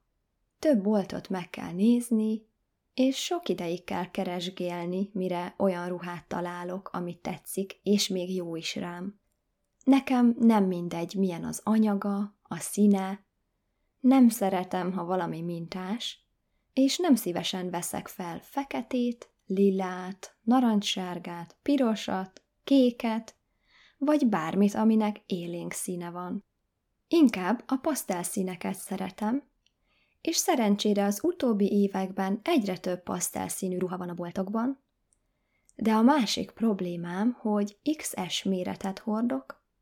több boltot meg kell nézni, és sok ideig kell keresgélni, mire olyan ruhát találok, amit tetszik, és még jó is rám. Nekem nem mindegy, milyen az anyaga, a színe, nem szeretem ha valami mintás, és nem szívesen veszek fel feketét, lilát, narancssárgát, pirosat, kéket vagy bármit, aminek élénk színe van. Inkább a pasztelszíneket szeretem, és szerencsére az utóbbi években egyre több pasztelszínű ruha van a boltokban, de a másik problémám, hogy XS méretet hordok,